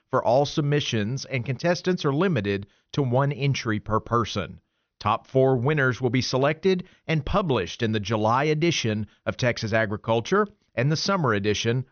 for all submissions, and contestants are limited to one entry per person. Top four winners will be selected and published in the July edition of Texas Agriculture and the summer edition